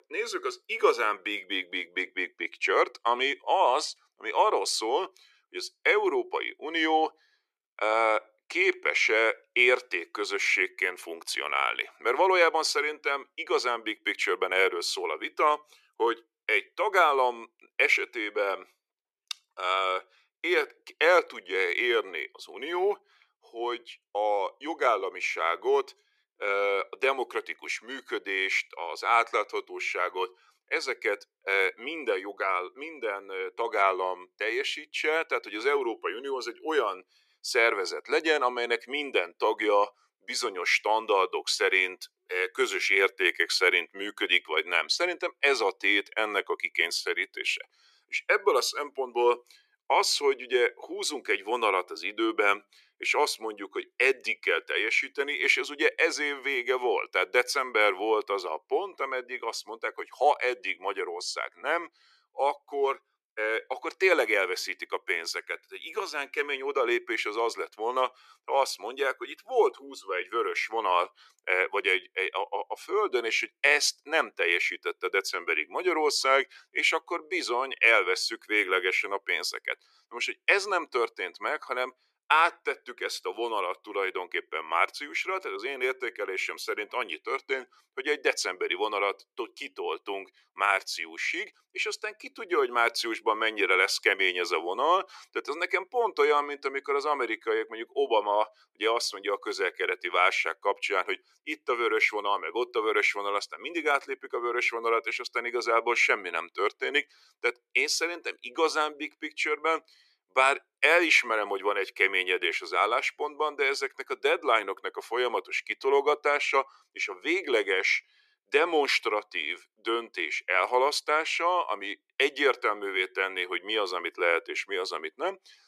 nézzük az igazán big, big, big, big, big, big picture ami az, ami arról szól, hogy az Európai Unió e, képes-e értékközösségként funkcionálni? Mert valójában szerintem igazán big picture-ben erről szól a vita, hogy egy tagállam esetében el tudja érni az Unió, hogy a jogállamiságot, a demokratikus működést, az átláthatóságot, ezeket minden, jogáll- minden tagállam teljesítse, tehát hogy az Európai Unió az egy olyan, Szervezet legyen, amelynek minden tagja bizonyos standardok szerint, közös értékek szerint működik, vagy nem. Szerintem ez a tét ennek a kikényszerítése. És ebből a szempontból az, hogy ugye húzunk egy vonalat az időben, és azt mondjuk, hogy eddig kell teljesíteni, és ez ugye ez év vége volt. Tehát december volt az a pont, ameddig azt mondták, hogy ha eddig Magyarország nem, akkor akkor tényleg elveszítik a pénzeket. Tehát egy igazán kemény odalépés az az lett volna, ha azt mondják, hogy itt volt húzva egy vörös vonal vagy egy, a, a, a földön, és hogy ezt nem teljesítette decemberig Magyarország, és akkor bizony elvesszük véglegesen a pénzeket. De most, hogy ez nem történt meg, hanem áttettük ezt a vonalat tulajdonképpen márciusra, tehát az én értékelésem szerint annyi történt, hogy egy decemberi vonalat kitoltunk márciusig, és aztán ki tudja, hogy márciusban mennyire lesz kemény ez a vonal, tehát ez nekem pont olyan, mint amikor az amerikaiak, mondjuk Obama ugye azt mondja a közelkereti válság kapcsán, hogy itt a vörös vonal, meg ott a vörös vonal, aztán mindig átlépik a vörös vonalat, és aztán igazából semmi nem történik, tehát én szerintem igazán big picture-ben bár elismerem, hogy van egy keményedés az álláspontban, de ezeknek a deadline-oknak a folyamatos kitologatása és a végleges demonstratív döntés elhalasztása, ami egyértelművé tenni, hogy mi az, amit lehet, és mi az, amit nem.